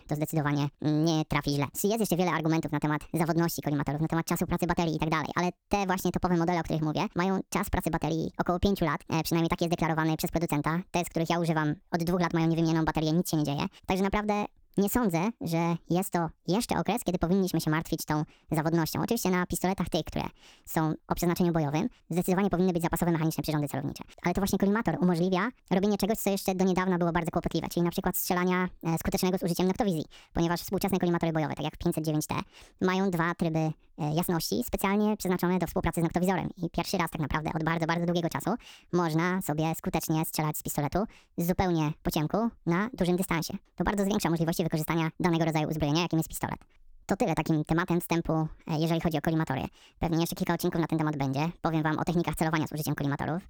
to zdecydowanie nie trafi źle. Jest jeszcze wiele argumentów na temat zawodności kolimatorów, na temat czasu pracy baterii i tak dalej, ale te właśnie topowe modele, o których mówię, mają czas pracy baterii około 5 lat, przynajmniej tak jest deklarowany przez producenta. Te, z których ja używam od 2 lat, mają niewymienioną baterię, nic się nie dzieje. Także naprawdę nie sądzę, że jest to jeszcze okres, kiedy powinniśmy się martwić tą zawodnością. Oczywiście na pistoletach, tych, które są o przeznaczeniu bojowym, zdecydowanie powinny być zapasowe mechaniczne przyrządy celownicze, ale to właśnie kolimator umożliwia robienie czegoś, co jeszcze do niedawna było bardzo kłopotliwe, czyli na przykład strzelania skutecznego z użyciem noctowizji, ponieważ współczesne kolimatory bojowe, tak jak w 509T, mają dwa tryby. Jasności specjalnie przeznaczone do współpracy z noktowizorem, i pierwszy raz tak naprawdę od bardzo, bardzo długiego czasu można sobie skutecznie strzelać z pistoletu zupełnie po ciemku na dużym dystansie. To bardzo zwiększa możliwości wykorzystania danego rodzaju uzbrojenia, jakim jest pistolet. To tyle takim tematem wstępu, jeżeli chodzi o kolimatorię. Pewnie jeszcze kilka odcinków na ten temat będzie. Powiem Wam o technikach celowania z użyciem kolimatorów,